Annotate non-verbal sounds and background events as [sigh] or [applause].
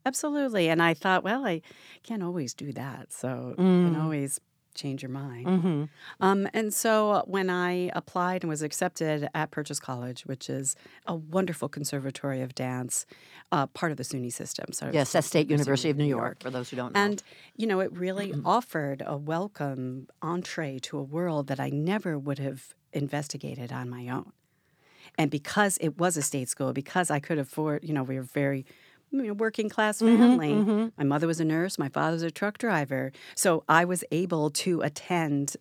Absolutely. And I thought, well, I can't always do that. So I mm. can always. Change your mind. Mm-hmm. Um, and so when I applied and was accepted at Purchase College, which is a wonderful conservatory of dance, uh, part of the SUNY system. So Yes, the State University, University of New York. York, for those who don't know. And, you know, it really [clears throat] offered a welcome entree to a world that I never would have investigated on my own. And because it was a state school, because I could afford, you know, we were very. You know, working class family. Mm-hmm, mm-hmm. My mother was a nurse. My father's a truck driver. So I was able to attend